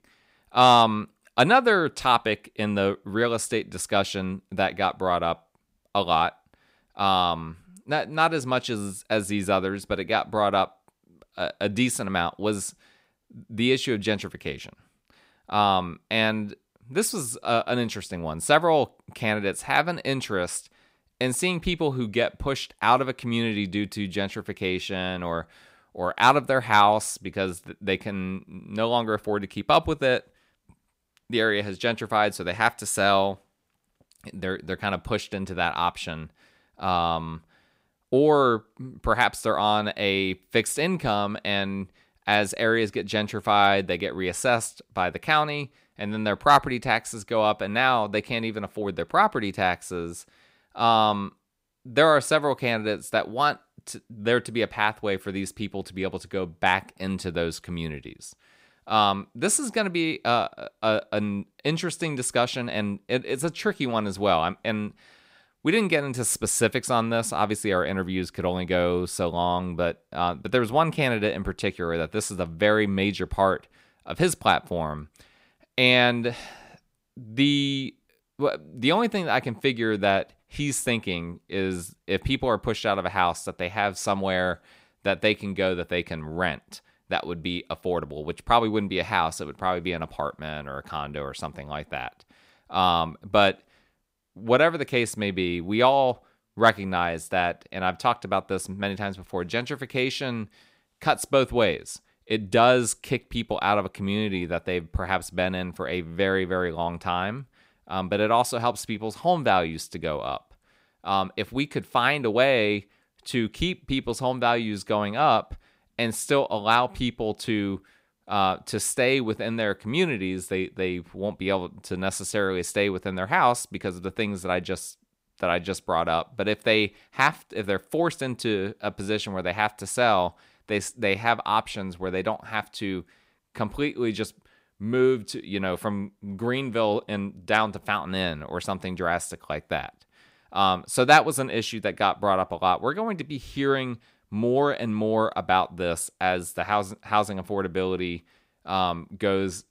Um, another topic in the real estate discussion that got brought up a lot. Um, not not as much as, as these others, but it got brought up a, a decent amount was the issue of gentrification, um, and this was a, an interesting one. Several candidates have an interest in seeing people who get pushed out of a community due to gentrification, or or out of their house because they can no longer afford to keep up with it. The area has gentrified, so they have to sell. They're they're kind of pushed into that option. Um, or perhaps they're on a fixed income, and as areas get gentrified, they get reassessed by the county, and then their property taxes go up, and now they can't even afford their property taxes. Um, there are several candidates that want to, there to be a pathway for these people to be able to go back into those communities. Um, this is going to be a, a an interesting discussion, and it, it's a tricky one as well. I'm and. We didn't get into specifics on this. Obviously, our interviews could only go so long, but uh, but there was one candidate in particular that this is a very major part of his platform, and the the only thing that I can figure that he's thinking is if people are pushed out of a house that they have somewhere that they can go that they can rent that would be affordable, which probably wouldn't be a house. It would probably be an apartment or a condo or something like that, um, but. Whatever the case may be, we all recognize that, and I've talked about this many times before, gentrification cuts both ways. It does kick people out of a community that they've perhaps been in for a very, very long time, um, but it also helps people's home values to go up. Um, if we could find a way to keep people's home values going up and still allow people to To stay within their communities, they they won't be able to necessarily stay within their house because of the things that I just that I just brought up. But if they have if they're forced into a position where they have to sell, they they have options where they don't have to completely just move to you know from Greenville and down to Fountain Inn or something drastic like that. Um, So that was an issue that got brought up a lot. We're going to be hearing. More and more about this as the house, housing affordability um, goes